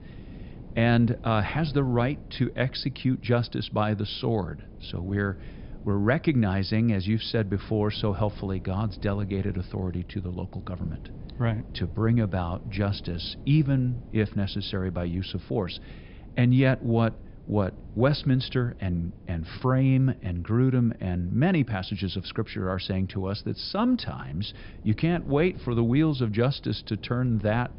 and uh, has the right to execute justice by the sword. So we're, we're recognizing, as you've said before so helpfully, God's delegated authority to the local government right. to bring about justice, even if necessary by use of force. And yet what what Westminster and, and Frame and Grudem and many passages of Scripture are saying to us, that sometimes you can't wait for the wheels of justice to turn that